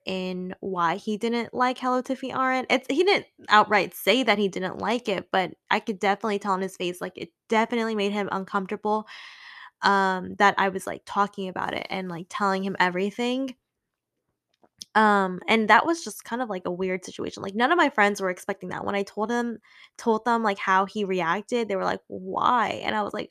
in why he didn't like Hello Tiffy aren't. he didn't outright say that he didn't like it, but I could definitely tell on his face like it definitely made him uncomfortable um that I was like talking about it and like telling him everything. Um and that was just kind of like a weird situation. Like none of my friends were expecting that when I told them told them like how he reacted. They were like, "Why?" and I was like,